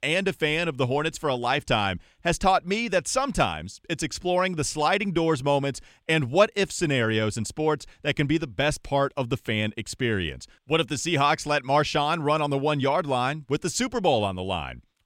and a fan of the Hornets for a lifetime has taught me that sometimes it's exploring the sliding doors moments and what if scenarios in sports that can be the best part of the fan experience. What if the Seahawks let Marshawn run on the one yard line with the Super Bowl on the line?